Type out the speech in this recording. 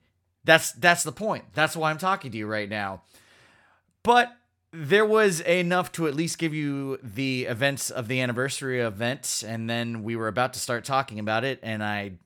That's, that's the point. That's why I'm talking to you right now. But there was enough to at least give you the events of the anniversary events. And then we were about to start talking about it. And I.